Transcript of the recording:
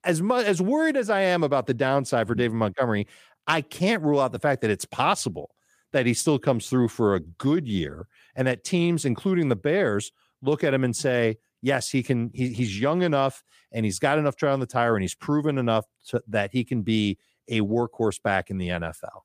as much as worried as i am about the downside for david montgomery i can't rule out the fact that it's possible that he still comes through for a good year and that teams including the bears look at him and say yes he can he, he's young enough and he's got enough trial on the tire and he's proven enough to, that he can be a workhorse back in the nfl